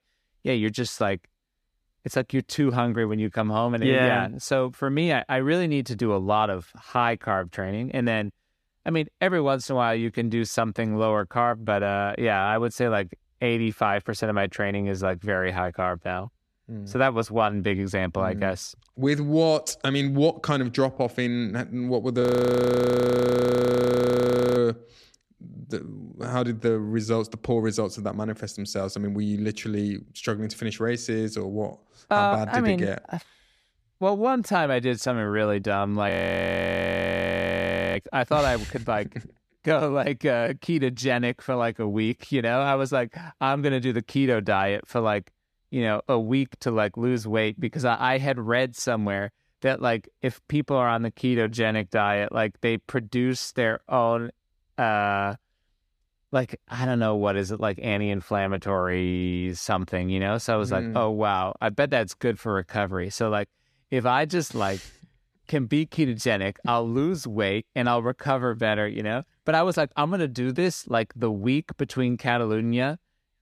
yeah, you're just like it's like you're too hungry when you come home and it, yeah. yeah so for me I, I really need to do a lot of high carb training and then i mean every once in a while you can do something lower carb but uh, yeah i would say like 85% of my training is like very high carb now mm. so that was one big example mm. i guess with what i mean what kind of drop off in what were the, the how did the results the poor results of that manifest themselves i mean were you literally struggling to finish races or what how uh, bad did I mean, it get well, one time I did something really dumb. Like I thought I could like go like uh ketogenic for like a week, you know? I was like, I'm gonna do the keto diet for like, you know, a week to like lose weight because I, I had read somewhere that like if people are on the ketogenic diet, like they produce their own uh like I don't know what, is it like anti inflammatory something, you know? So I was mm-hmm. like, Oh wow. I bet that's good for recovery. So like if I just like can be ketogenic, I'll lose weight and I'll recover better, you know? But I was like, I'm going to do this like the week between Catalonia